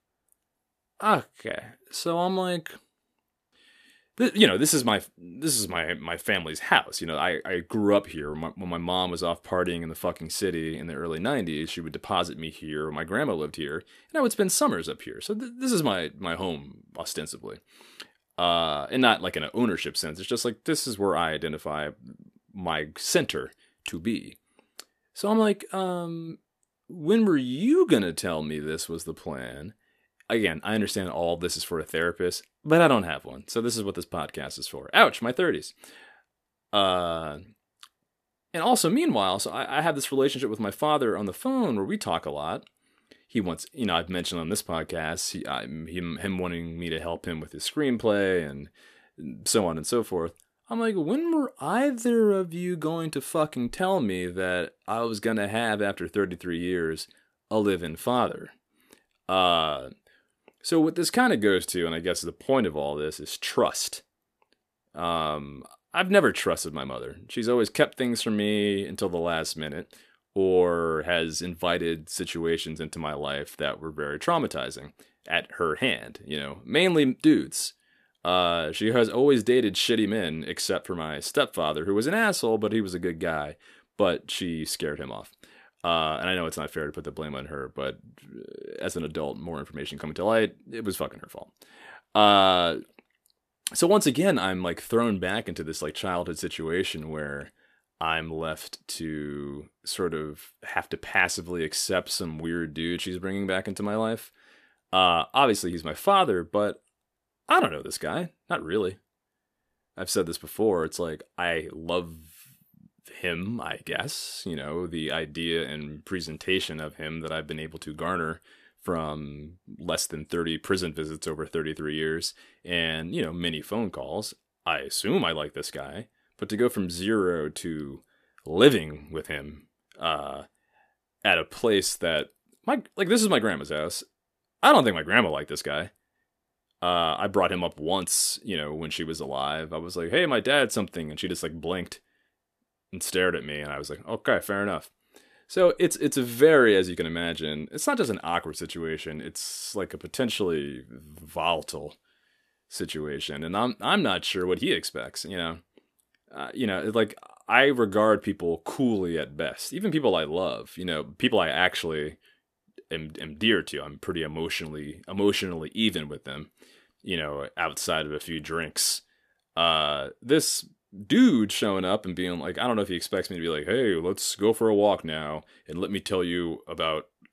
Okay, so I'm like, th- "You know, this is my this is my, my family's house. You know, I, I grew up here when my, when my mom was off partying in the fucking city in the early '90s. She would deposit me here, or my grandma lived here, and I would spend summers up here. So th- this is my my home, ostensibly." uh and not like in an ownership sense it's just like this is where i identify my center to be so i'm like um when were you gonna tell me this was the plan again i understand all this is for a therapist but i don't have one so this is what this podcast is for ouch my 30s uh and also meanwhile so i, I have this relationship with my father on the phone where we talk a lot he wants, you know, I've mentioned on this podcast, he, I, him him wanting me to help him with his screenplay and so on and so forth. I'm like, when were either of you going to fucking tell me that I was gonna have after 33 years a living father? Uh so what this kind of goes to, and I guess the point of all this is trust. Um, I've never trusted my mother. She's always kept things from me until the last minute. Or has invited situations into my life that were very traumatizing at her hand, you know? Mainly dudes. Uh, she has always dated shitty men, except for my stepfather, who was an asshole, but he was a good guy, but she scared him off. Uh, and I know it's not fair to put the blame on her, but as an adult, more information coming to light, it was fucking her fault. Uh, so once again, I'm like thrown back into this like childhood situation where. I'm left to sort of have to passively accept some weird dude she's bringing back into my life. Uh, obviously, he's my father, but I don't know this guy. Not really. I've said this before. It's like I love him, I guess, you know, the idea and presentation of him that I've been able to garner from less than 30 prison visits over 33 years and, you know, many phone calls. I assume I like this guy. But to go from zero to living with him uh, at a place that my like this is my grandma's house, I don't think my grandma liked this guy. Uh, I brought him up once, you know, when she was alive. I was like, "Hey, my dad, something," and she just like blinked and stared at me, and I was like, "Okay, fair enough." So it's it's very, as you can imagine, it's not just an awkward situation; it's like a potentially volatile situation, and I'm I'm not sure what he expects, you know. Uh, you know like i regard people coolly at best even people i love you know people i actually am, am dear to i'm pretty emotionally emotionally even with them you know outside of a few drinks uh this dude showing up and being like i don't know if he expects me to be like hey let's go for a walk now and let me tell you about